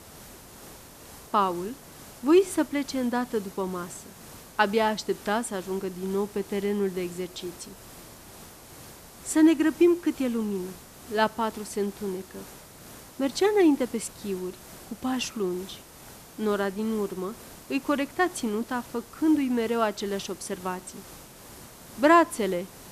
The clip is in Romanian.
Paul, voi să plece îndată după masă, abia aștepta să ajungă din nou pe terenul de exerciții. Să ne grăbim cât e lumină, la patru se întunecă. Mergea înainte pe schiuri, cu pași lungi. Nora din urmă îi corecta ținuta făcându-i mereu aceleași observații. Brațele,